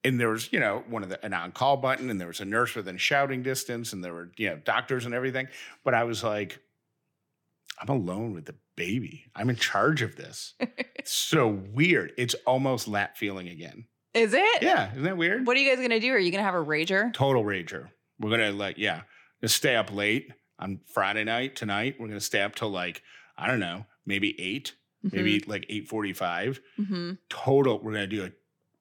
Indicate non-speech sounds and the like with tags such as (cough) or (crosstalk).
and there was you know one of the an on call button and there was a nurse within shouting distance and there were you know doctors and everything but I was like I'm alone with the baby I'm in charge of this (laughs) It's so weird it's almost that feeling again is it yeah isn't that weird what are you guys gonna do are you gonna have a rager total rager we're gonna like yeah just stay up late on Friday night tonight we're gonna stay up till like I don't know maybe eight mm-hmm. maybe like eight forty five mm-hmm. total we're gonna do a like,